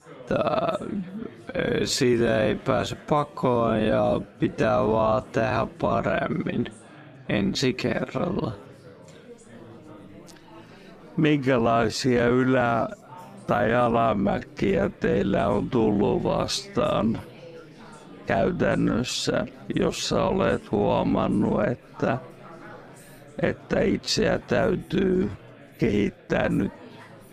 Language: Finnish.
siitä ei pääse pakoon ja pitää vaan tehdä paremmin ensi kerralla. Minkälaisia ylä, tai alamäkiä teillä on tullut vastaan käytännössä, jossa olet huomannut, että, että itseä täytyy kehittää nyt